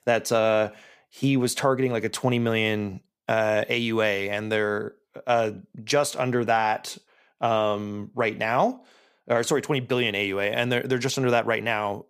that uh, he was targeting like a 20 million uh, AUA, and they uh, just under that um, right now, or sorry, twenty billion AUA, and they're they're just under that right now.